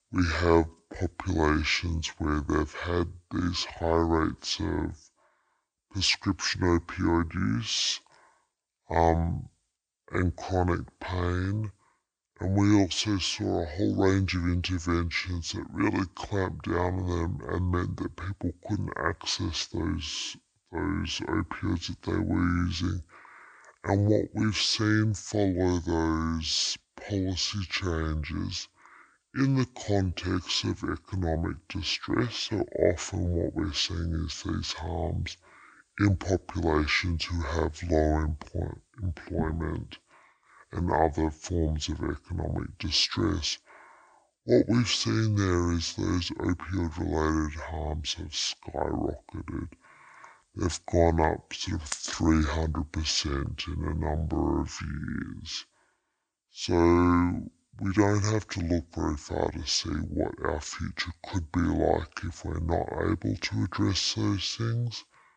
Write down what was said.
we have populations where they've had these high rates of prescription opioid use um, and chronic pain, and we also saw a whole range of interventions that really clamped down on them and meant that people couldn't access those those opioids that they were using. And what we've seen follow those policy changes in the context of economic distress. So often, what we're seeing is these harms in populations who have low empo- employment and other forms of economic distress. What we've seen there is those opioid related harms have skyrocketed. They've gone up sort of 300% in a number of years. So we don't have to look very far to see what our future could be like if we're not able to address those things.